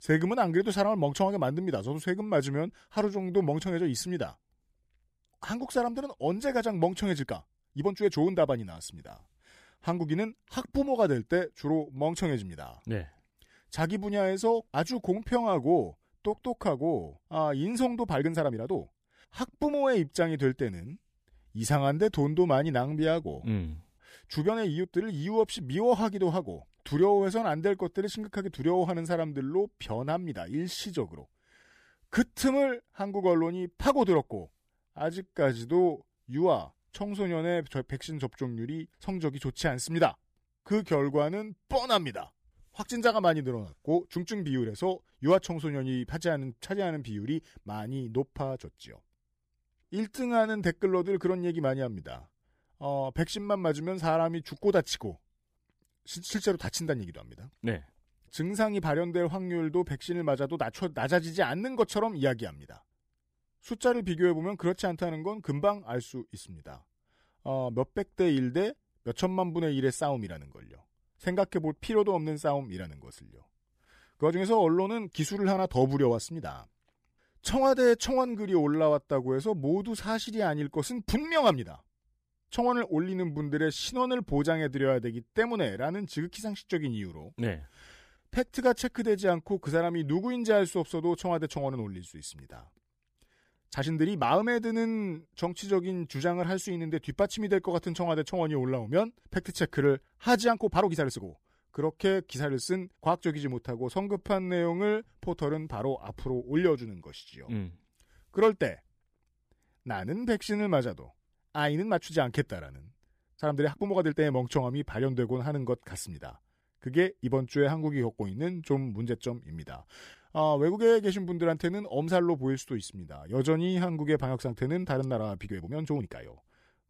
세금은 안 그래도 사람을 멍청하게 만듭니다. 저도 세금 맞으면 하루 정도 멍청해져 있습니다. 한국 사람들은 언제 가장 멍청해질까? 이번 주에 좋은 답안이 나왔습니다. 한국인은 학부모가 될때 주로 멍청해집니다. 네. 자기 분야에서 아주 공평하고 똑똑하고 아 인성도 밝은 사람이라도 학부모의 입장이 될 때는 이상한데 돈도 많이 낭비하고 음. 주변의 이웃들을 이유 없이 미워하기도 하고. 두려워해서안될 것들을 심각하게 두려워하는 사람들로 변합니다. 일시적으로. 그 틈을 한국 언론이 파고들었고, 아직까지도 유아, 청소년의 백신 접종률이 성적이 좋지 않습니다. 그 결과는 뻔합니다. 확진자가 많이 늘어났고, 중증 비율에서 유아, 청소년이 파지하는, 차지하는 비율이 많이 높아졌지요. 1등 하는 댓글러들 그런 얘기 많이 합니다. 어, 백신만 맞으면 사람이 죽고 다치고, 실제로 다친다는 얘기도 합니다. 네, 증상이 발현될 확률도 백신을 맞아도 낮춰 낮아지지 않는 것처럼 이야기합니다. 숫자를 비교해 보면 그렇지 않다는 건 금방 알수 있습니다. 어, 몇백대일 대, 몇 천만 분의 일의 싸움이라는 걸요. 생각해 볼 필요도 없는 싸움이라는 것을요. 그와 중에서 언론은 기술을 하나 더 부려왔습니다. 청와대의 청원 글이 올라왔다고 해서 모두 사실이 아닐 것은 분명합니다. 청원을 올리는 분들의 신원을 보장해 드려야 되기 때문에라는 지극히 상식적인 이유로 네. 팩트가 체크되지 않고 그 사람이 누구인지 알수 없어도 청와대 청원은 올릴 수 있습니다 자신들이 마음에 드는 정치적인 주장을 할수 있는데 뒷받침이 될것 같은 청와대 청원이 올라오면 팩트 체크를 하지 않고 바로 기사를 쓰고 그렇게 기사를 쓴 과학적이지 못하고 성급한 내용을 포털은 바로 앞으로 올려주는 것이지요 음. 그럴 때 나는 백신을 맞아도 아이는 맞추지 않겠다라는 사람들의 학부모가 될 때의 멍청함이 발현되곤 하는 것 같습니다. 그게 이번 주에 한국이 겪고 있는 좀 문제점입니다. 아, 외국에 계신 분들한테는 엄살로 보일 수도 있습니다. 여전히 한국의 방역상태는 다른 나라와 비교해보면 좋으니까요.